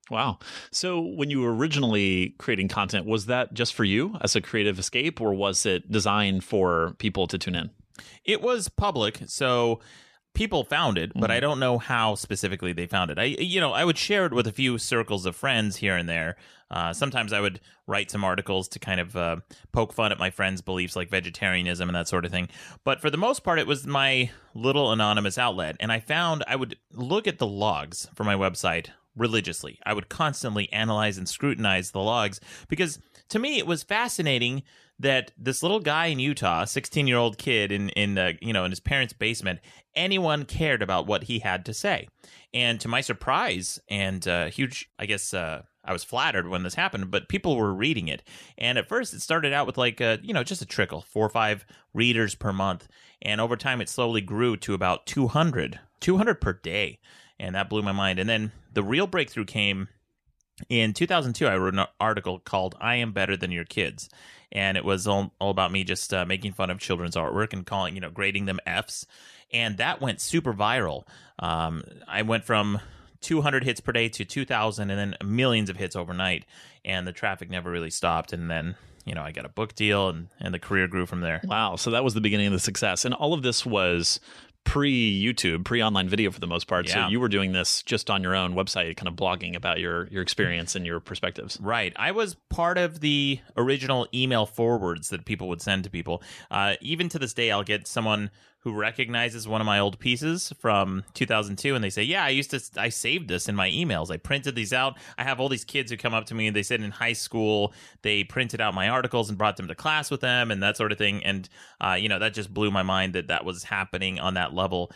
Wow. So, when you were originally creating content, was that just for you as a creative escape, or was it designed for people to tune in? It was public. So, people found it but mm-hmm. i don't know how specifically they found it i you know i would share it with a few circles of friends here and there uh, sometimes i would write some articles to kind of uh, poke fun at my friends beliefs like vegetarianism and that sort of thing but for the most part it was my little anonymous outlet and i found i would look at the logs for my website religiously i would constantly analyze and scrutinize the logs because to me it was fascinating that this little guy in utah 16 year old kid in in the you know in his parents basement anyone cared about what he had to say and to my surprise and uh huge i guess uh I was flattered when this happened, but people were reading it. And at first, it started out with like, a, you know, just a trickle, four or five readers per month. And over time, it slowly grew to about 200, 200 per day. And that blew my mind. And then the real breakthrough came in 2002. I wrote an article called I Am Better Than Your Kids. And it was all, all about me just uh, making fun of children's artwork and calling, you know, grading them Fs. And that went super viral. Um, I went from. 200 hits per day to 2,000 and then millions of hits overnight. And the traffic never really stopped. And then, you know, I got a book deal and, and the career grew from there. Wow. So that was the beginning of the success. And all of this was pre YouTube, pre online video for the most part. Yeah. So you were doing this just on your own website, kind of blogging about your, your experience and your perspectives. Right. I was part of the original email forwards that people would send to people. Uh, even to this day, I'll get someone. Who recognizes one of my old pieces from 2002? And they say, Yeah, I used to, st- I saved this in my emails. I printed these out. I have all these kids who come up to me and they said in high school, they printed out my articles and brought them to class with them and that sort of thing. And, uh, you know, that just blew my mind that that was happening on that level.